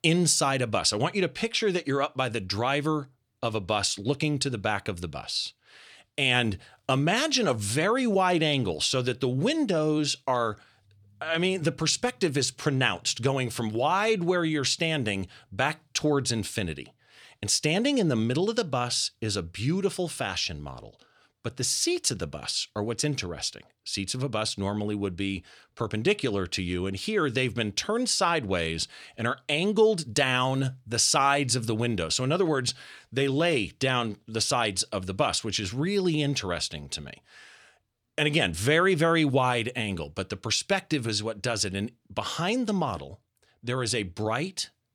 inside a bus. I want you to picture that you're up by the driver of a bus looking to the back of the bus. And imagine a very wide angle so that the windows are, I mean, the perspective is pronounced, going from wide where you're standing back towards infinity. And standing in the middle of the bus is a beautiful fashion model. But the seats of the bus are what's interesting. Seats of a bus normally would be perpendicular to you. And here they've been turned sideways and are angled down the sides of the window. So, in other words, they lay down the sides of the bus, which is really interesting to me. And again, very, very wide angle, but the perspective is what does it. And behind the model, there is a bright,